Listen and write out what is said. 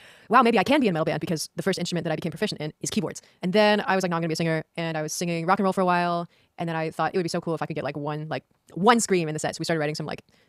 wow, maybe I can be in a metal band because the first instrument that I became proficient in is keyboards. And then I was like, no, I'm going to be a singer. And I was singing rock and roll for a while. And then I thought it would be so cool if I could get like one, like one scream in the set. So we started writing some like